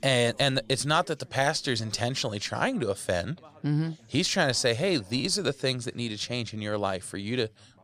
And and it's not that the pastor is intentionally trying to offend. Mm-hmm. He's trying to say, hey, these are the things that need to change in your life for you to